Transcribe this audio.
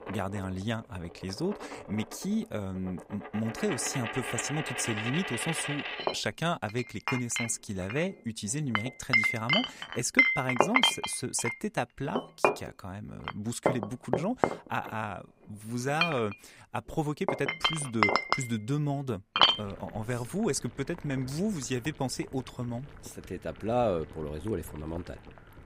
garder un lien avec les autres, mais qui euh, montrait aussi un peu facilement toutes ces limites au sens où, Chacun, avec les connaissances qu'il avait, utilisait le numérique très différemment. Est-ce que, par exemple, ce, cette étape-là, qui, qui a quand même euh, bousculé beaucoup de gens, a, a, vous a, euh, a provoqué peut-être plus de, plus de demandes euh, envers vous Est-ce que peut-être même vous, vous y avez pensé autrement Cette étape-là, pour le réseau, elle est fondamentale.